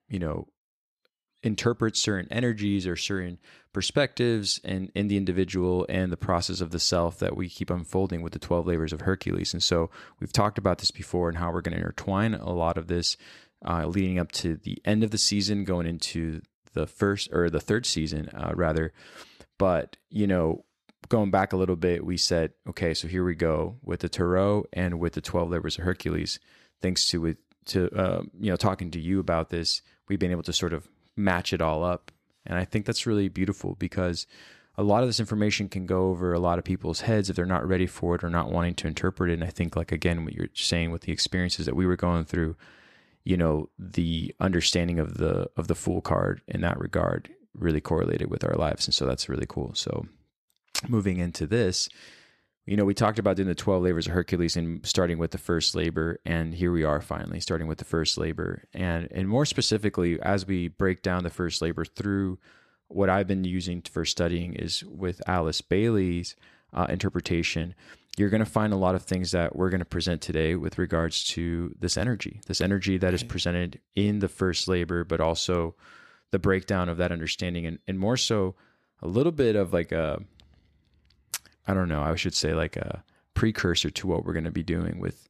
you know interpret certain energies or certain perspectives and in the individual and the process of the self that we keep unfolding with the 12 labors of Hercules and so we've talked about this before and how we're going to intertwine a lot of this uh, leading up to the end of the season going into the first or the third season uh, rather but you know going back a little bit we said okay so here we go with the tarot and with the 12 labors of Hercules thanks to with to uh, you know talking to you about this we've been able to sort of match it all up and i think that's really beautiful because a lot of this information can go over a lot of people's heads if they're not ready for it or not wanting to interpret it and i think like again what you're saying with the experiences that we were going through you know the understanding of the of the fool card in that regard really correlated with our lives and so that's really cool so moving into this you know, we talked about doing the twelve labors of Hercules and starting with the first labor, and here we are finally starting with the first labor, and and more specifically, as we break down the first labor, through what I've been using for studying is with Alice Bailey's uh, interpretation. You're going to find a lot of things that we're going to present today with regards to this energy, this energy that right. is presented in the first labor, but also the breakdown of that understanding, and and more so a little bit of like a. I don't know. I should say, like a precursor to what we're going to be doing with